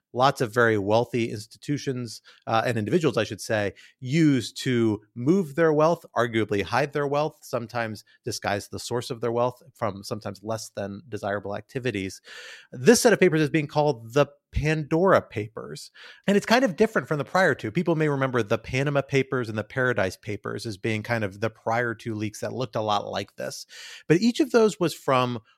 Lots of very wealthy institutions uh, and individuals, I should say, use to move their wealth, arguably hide their wealth, sometimes disguise the source of their wealth from sometimes less than desirable activities. This set of papers is being called the Pandora Papers. And it's kind of different from the prior two. People may remember the Panama Papers and the Paradise Papers as being kind of the prior two leaks that looked a lot like this. But each of those was from.